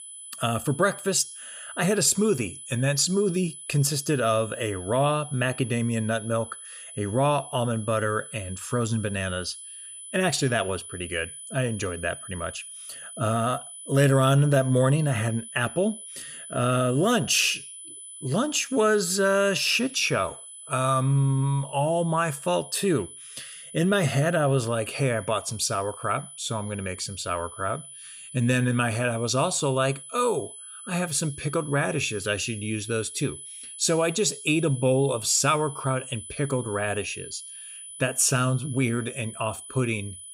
Uh, for breakfast, I had a smoothie, and that smoothie consisted of a raw macadamia nut milk, a raw almond butter, and frozen bananas. And actually, that was pretty good. I enjoyed that pretty much. Uh, Later on that morning, I had an apple. Uh, Lunch, lunch was a shit show. Um, All my fault too. In my head, I was like, "Hey, I bought some sauerkraut, so I'm going to make some sauerkraut." And then in my head, I was also like, "Oh." I have some pickled radishes. I should use those too. So I just ate a bowl of sauerkraut and pickled radishes. That sounds weird and off putting.